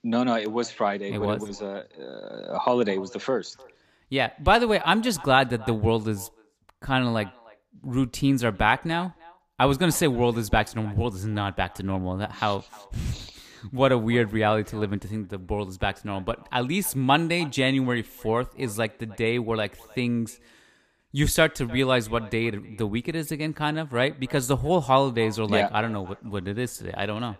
No, no, it was Friday, it but was. it was a, uh, a holiday. It was the first. Yeah. By the way, I'm just glad that the world is kind of like routines are back now. I was gonna say world is back to normal. World is not back to normal. That how? what a weird reality to live in to think the world is back to normal. But at least Monday, January 4th is like the day where like things you start to realize what day the week it is again kind of right because the whole holidays are like yeah. i don't know what, what it is today i don't know